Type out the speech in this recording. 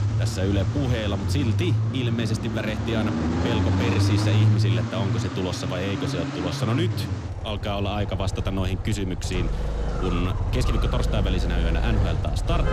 tässä Yle puheilla. mutta silti ilmeisesti värehti aina pelko persiissä ihmisille, että onko se tulossa vai eikö se ole tulossa. No nyt alkaa olla aika vastata noihin kysymyksiin kun keskiviikko torstain välisenä yönä NHL taas